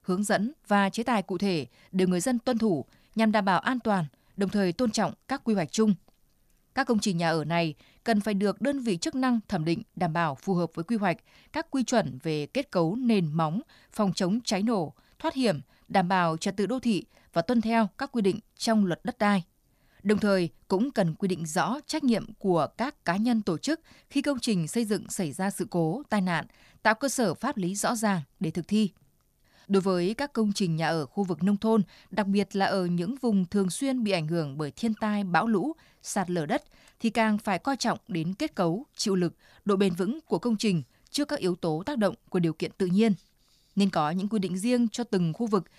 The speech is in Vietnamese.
hướng dẫn và chế tài cụ thể để người dân tuân thủ, nhằm đảm bảo an toàn, đồng thời tôn trọng các quy hoạch chung. Các công trình nhà ở này cần phải được đơn vị chức năng thẩm định đảm bảo phù hợp với quy hoạch, các quy chuẩn về kết cấu nền móng, phòng chống cháy nổ, thoát hiểm, đảm bảo trật tự đô thị và tuân theo các quy định trong luật đất đai. Đồng thời cũng cần quy định rõ trách nhiệm của các cá nhân tổ chức khi công trình xây dựng xảy ra sự cố, tai nạn, tạo cơ sở pháp lý rõ ràng để thực thi. Đối với các công trình nhà ở khu vực nông thôn, đặc biệt là ở những vùng thường xuyên bị ảnh hưởng bởi thiên tai bão lũ, sạt lở đất thì càng phải coi trọng đến kết cấu, chịu lực, độ bền vững của công trình trước các yếu tố tác động của điều kiện tự nhiên. Nên có những quy định riêng cho từng khu vực